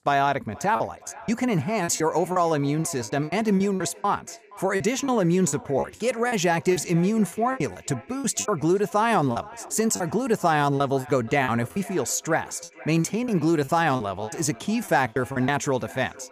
metabolites you can enhance your overall immune system and immune response for additional immune support get regactive's immune formula to boost your glutathione levels since our glutathione levels go down if we feel stressed maintaining glutathione levels is a key factor for natural defense